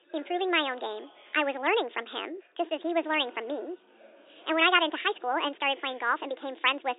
improving my own game. I was learning from him just as he was learning from me. And when I got into high school and started playing golf and became friends with